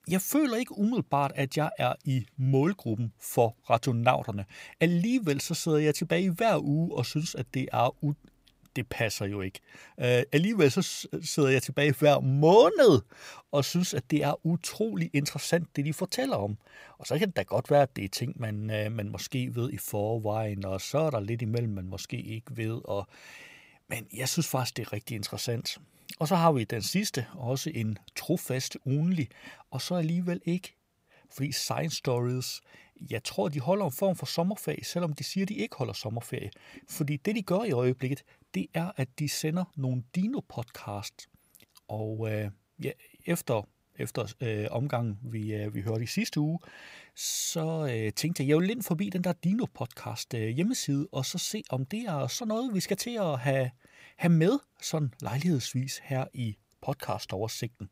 jeg føler ikke umiddelbart, at jeg er i målgruppen for radionavterne. Alligevel så sidder jeg tilbage hver uge og synes, at det er... U- det passer jo ikke. Uh, alligevel så sidder jeg tilbage hver måned og synes, at det er utrolig interessant, det de fortæller om. Og så kan det da godt være, at det er ting, man, man måske ved i forvejen, og så er der lidt imellem, man måske ikke ved. Og- Men jeg synes faktisk, det er rigtig interessant. Og så har vi den sidste, også en trofast ugenlig, og så alligevel ikke. Fordi Science Stories, jeg tror, de holder en form for sommerferie, selvom de siger, de ikke holder sommerferie. Fordi det, de gør i øjeblikket, det er, at de sender nogle dino-podcasts. Og øh, ja, efter, efter øh, omgangen, vi, øh, vi hørte i sidste uge, så øh, tænkte jeg, at jeg vil ind forbi den der dino-podcast øh, hjemmeside, og så se, om det er sådan noget, vi skal til at have have med sådan lejlighedsvis her i podcastoversigten.